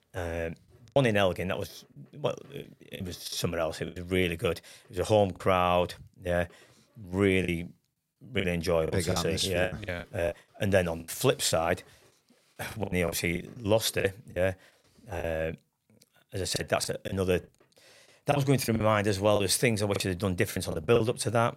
the one in Elgin that was well, it was somewhere else. It was really good. It was a home crowd. Yeah, really really enjoyable examples, to see yeah, yeah. yeah. Uh, and then on the flip side when he obviously lost it yeah uh, as i said that's a, another that was going through my mind as well there's things i wish he'd done different on the build up to that